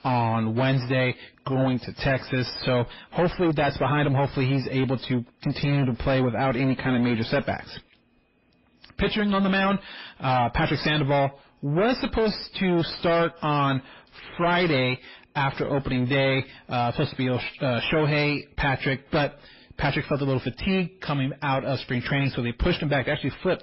on Wednesday going to texas so hopefully that's behind him hopefully he's able to continue to play without any kind of major setbacks pitching on the mound uh, patrick sandoval was supposed to start on friday after opening day uh, supposed to be Osh- uh, shohei patrick but patrick felt a little fatigue coming out of spring training so they pushed him back they actually